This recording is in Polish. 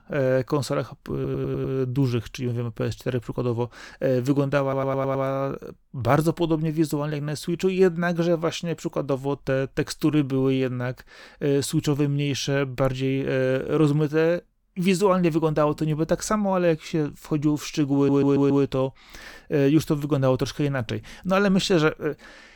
konsolach dużych, czyli PS4 przykładowo wyglądała bardzo podobnie wizualnie jak na Switchu, jednakże właśnie przykładowo te tekstury były jednak switchowe mniejsze, bardziej rozmyte wizualnie wyglądało to niby tak samo ale jak się wchodziło w szczegóły to już to wyglądało troszkę inaczej no ale myślę, że